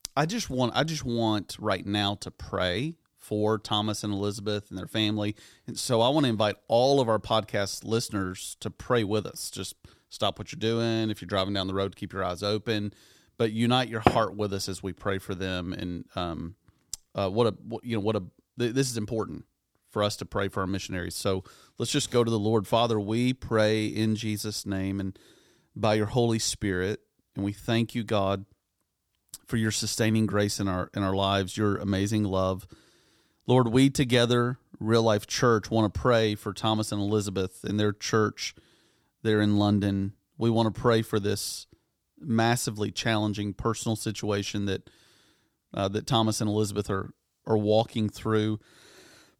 I just want I just want right now to pray, for Thomas and Elizabeth and their family, and so I want to invite all of our podcast listeners to pray with us. Just stop what you are doing if you are driving down the road, keep your eyes open, but unite your heart with us as we pray for them. And um, uh, what a what, you know what a th- this is important for us to pray for our missionaries. So let's just go to the Lord Father. We pray in Jesus' name and by Your Holy Spirit, and we thank You, God, for Your sustaining grace in our in our lives, Your amazing love. Lord, we together real life church want to pray for Thomas and Elizabeth in their church there in London. We want to pray for this massively challenging personal situation that uh, that Thomas and Elizabeth are are walking through.